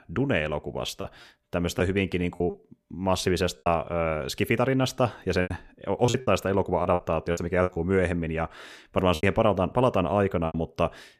Dune-elokuvasta, tämmöistä hyvinkin niin kuin massiivisesta äh, ja sen osittaista elokuva-adaptaatiosta, mikä jatkuu myöhemmin ja varmaan siihen palataan, palataan aikanaan, mutta